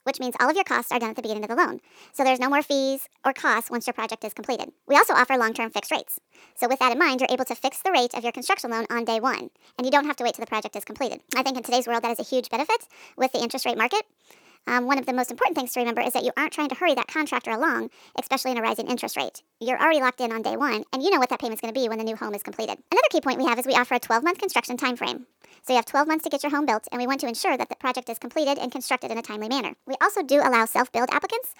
which means all of your costs are done at the beginning of the loan. So there's no more fees or costs once your project is completed. We also offer long term fixed rates. So, with that in mind, you're able to fix the rate of your construction loan on day one. And you don't have to wait till the project is completed. I think in today's world, that is a huge benefit with the interest rate market. Um, one of the most important things to remember is that you aren't trying to hurry that contractor along, especially in a rising interest rate. You're already locked in on day one, and you know what that payment's gonna be when the new home is completed. Another key point we have is we offer a 12 month construction timeframe. So, you have 12 months to get your home built, and we want to ensure that the project is completed and constructed in a timely manner. We also do allow self build applicants.